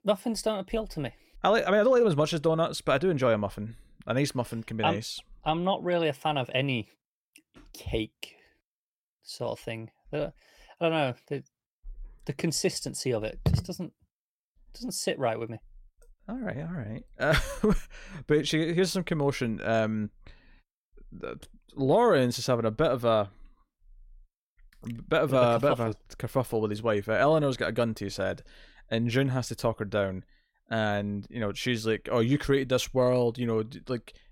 Muffins don't appeal to me. I, like, I mean, I don't like them as much as donuts, but I do enjoy a muffin. A nice muffin can be I'm, nice. I'm not really a fan of any. Cake, sort of thing. I don't know the, the consistency of it. Just doesn't doesn't sit right with me. All right, all right. Uh, but she, here's some commotion. Um, Lawrence is having a bit of a, a bit of bit a, of a bit of a kerfuffle with his wife. Uh, Eleanor's got a gun to his head, and June has to talk her down. And you know she's like, "Oh, you created this world, you know, like